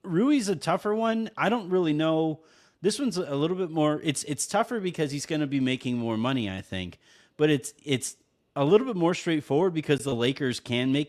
Rui's a tougher one. I don't really know this one's a little bit more it's it's tougher because he's gonna be making more money I think but it's it's a little bit more straightforward because the Lakers can